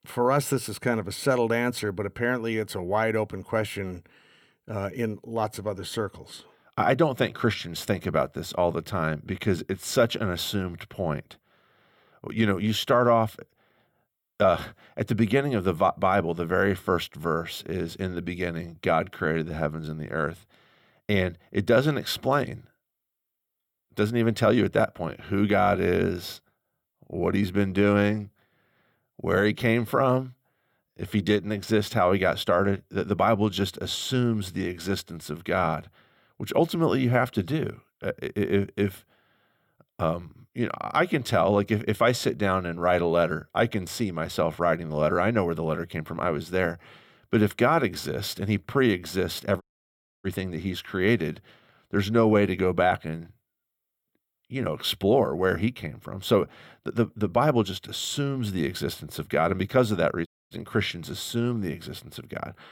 for us this is kind of a settled answer, but apparently it's a wide open question uh, in lots of other circles? I don't think Christians think about this all the time because it's such an assumed point. You know, you start off uh, at the beginning of the Bible, the very first verse is in the beginning, God created the heavens and the earth. And it doesn't explain. Doesn't even tell you at that point who God is, what he's been doing, where he came from, if he didn't exist, how he got started. The Bible just assumes the existence of God, which ultimately you have to do. If, um, you know, I can tell, like, if, if I sit down and write a letter, I can see myself writing the letter. I know where the letter came from. I was there. But if God exists and he pre exists everything that he's created, there's no way to go back and you know explore where he came from so the, the the bible just assumes the existence of god and because of that reason christians assume the existence of god